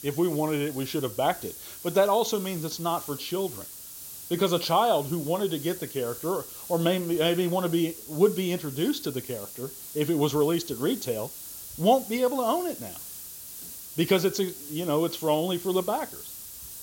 if we wanted it we should have backed it but that also means it's not for children because a child who wanted to get the character or maybe want to be would be introduced to the character if it was released at retail won't be able to own it now because it's a, you know it's for only for the backers